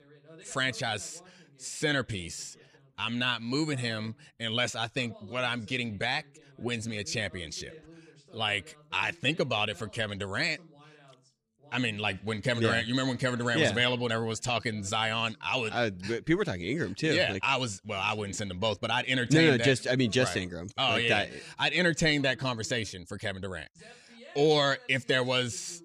franchise centerpiece. Yeah. I'm not moving him unless I think what I'm getting back wins me a championship. Yeah. Like I think about it for Kevin Durant. I mean, like when Kevin yeah. Durant, you remember when Kevin Durant yeah. was available and everyone was talking Zion, I would- uh, People were talking Ingram too. Yeah, like, I was, well, I wouldn't send them both, but I'd entertain no, you know, that, just I mean, just right. Ingram. Oh like yeah, that. yeah, I'd entertain that conversation for Kevin Durant. Or if there was,